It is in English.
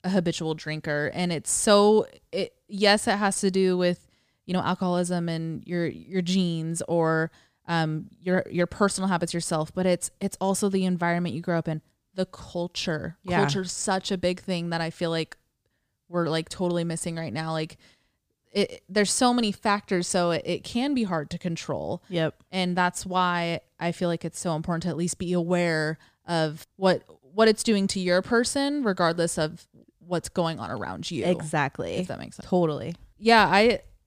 a habitual drinker, and it's so it yes, it has to do with you know alcoholism and your your genes or um, your your personal habits yourself, but it's it's also the environment you grow up in, the culture. Yeah. Culture is such a big thing that I feel like. We're like totally missing right now. Like, there's so many factors, so it it can be hard to control. Yep, and that's why I feel like it's so important to at least be aware of what what it's doing to your person, regardless of what's going on around you. Exactly. If that makes sense. Totally. Yeah. I